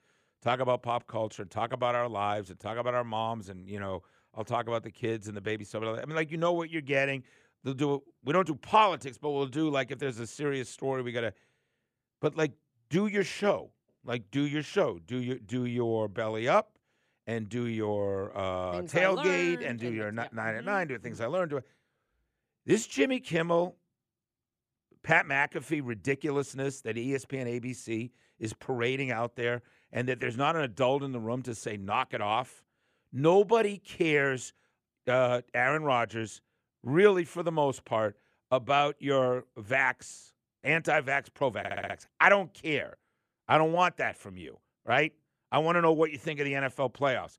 Talk about pop culture. Talk about our lives. And talk about our moms. And you know, I'll talk about the kids and the baby stuff. But I mean, like you know what you're getting. They'll do. A, we don't do politics, but we'll do like if there's a serious story, we gotta. But like, do your show. Like, do your show. Do your do your belly up, and do your uh, tailgate, and Did do it, your yeah. nine at nine. Do things mm-hmm. I learned. Do a, This Jimmy Kimmel. Pat McAfee ridiculousness that ESPN ABC is parading out there, and that there's not an adult in the room to say knock it off. Nobody cares. Uh, Aaron Rodgers, really, for the most part, about your vax, anti-vax, pro-vax. I don't care. I don't want that from you. Right. I want to know what you think of the NFL playoffs.